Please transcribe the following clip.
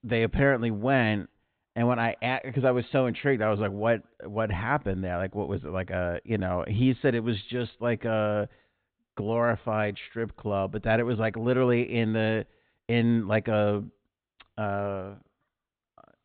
they apparently went and when I, cause I was so intrigued, I was like, what, what happened there? Like, what was it like a, you know, he said it was just like a glorified strip club, but that it was like literally in the, in like a,